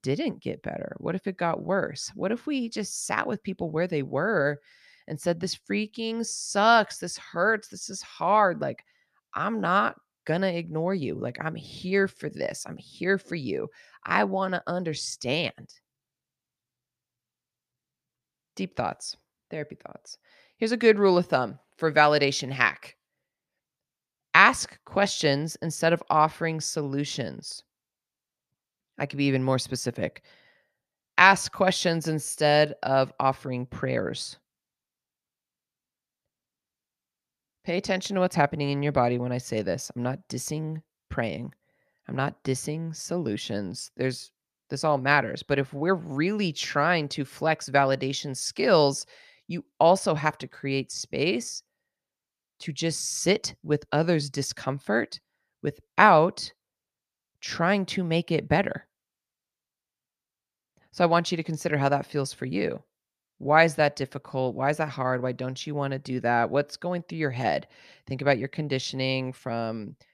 didn't get better? What if it got worse? What if we just sat with people where they were and said, This freaking sucks. This hurts. This is hard. Like, I'm not going to ignore you. Like, I'm here for this. I'm here for you. I want to understand. Deep thoughts, therapy thoughts. Here's a good rule of thumb for validation hack ask questions instead of offering solutions i could be even more specific ask questions instead of offering prayers pay attention to what's happening in your body when i say this i'm not dissing praying i'm not dissing solutions there's this all matters but if we're really trying to flex validation skills you also have to create space to just sit with others' discomfort without trying to make it better. So, I want you to consider how that feels for you. Why is that difficult? Why is that hard? Why don't you want to do that? What's going through your head? Think about your conditioning from